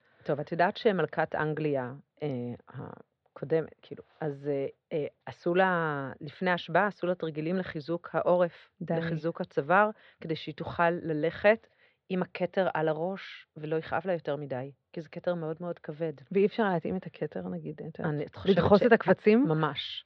טוב, את יודעת שמלכת אנגליה, קודמת, כאילו. אז עשו לה, לפני ההשבעה, עשו לה תרגילים לחיזוק העורף, לחיזוק הצוואר, כדי שהיא תוכל ללכת עם הכתר על הראש, ולא יכאב לה יותר מדי. כי זה כתר מאוד מאוד כבד. ואי אפשר להתאים את הכתר, נגיד, את יותר. לדחוס את הקבצים? ממש.